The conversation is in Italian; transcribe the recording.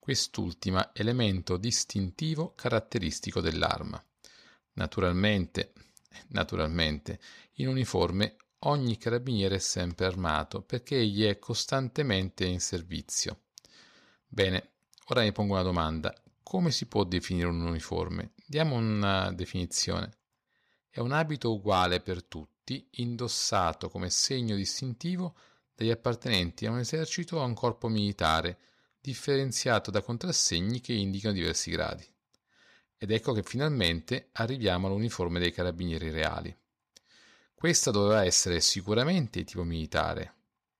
quest'ultima elemento distintivo caratteristico dell'arma. Naturalmente, naturalmente, in uniforme, Ogni carabiniere è sempre armato perché egli è costantemente in servizio. Bene, ora mi pongo una domanda: come si può definire un uniforme? Diamo una definizione. È un abito uguale per tutti, indossato come segno distintivo dagli appartenenti a un esercito o a un corpo militare, differenziato da contrassegni che gli indicano diversi gradi. Ed ecco che finalmente arriviamo all'uniforme dei carabinieri reali. Questa doveva essere sicuramente di tipo militare,